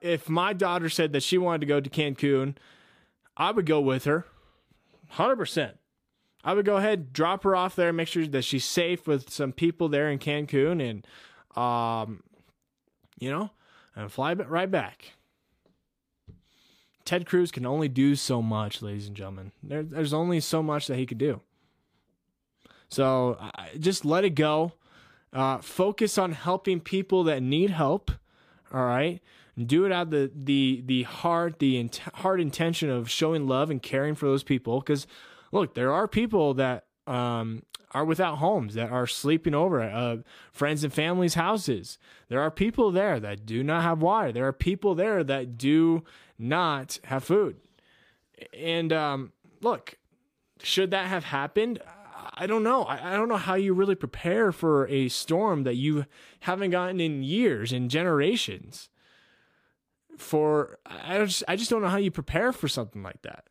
if my daughter said that she wanted to go to Cancun, I would go with her 100 percent. I would go ahead, drop her off there, make sure that she's safe with some people there in Cancun, and um, you know, and fly right back. Ted Cruz can only do so much, ladies and gentlemen. There, there's only so much that he could do. So I, just let it go. Uh, focus on helping people that need help. All right, And do it out of the the, the heart, the in- heart intention of showing love and caring for those people because. Look, there are people that, um, are without homes that are sleeping over, at, uh, friends and family's houses. There are people there that do not have water. There are people there that do not have food. And, um, look, should that have happened? I don't know. I don't know how you really prepare for a storm that you haven't gotten in years and generations for. I just, I just don't know how you prepare for something like that.